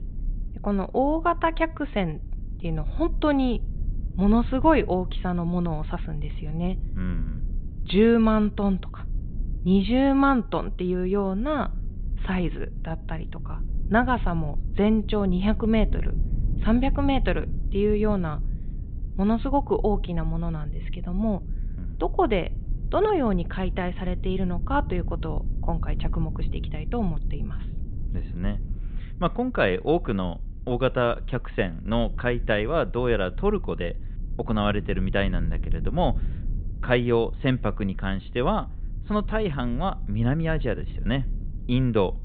。この大型客船っていうのは本当にものすごい大きさのものを指すんですよね。うん、10万トンとか二十万トンっていうようなサイズだったりとか、長さも全長二百メートル、三百メートルっていうようなものすごく大きなものなんですけれども、うん、どこでどのように解体されているのかということを今回着目していきたいと思っています。ですね。まあ今回多くの大型客船の解体はどうやらトルコで行われているみたいなんだけれども、海洋船舶に関しては。その大半は南アジアですよね。インド